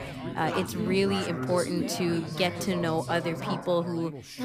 Uh, it's really important to get to know other people who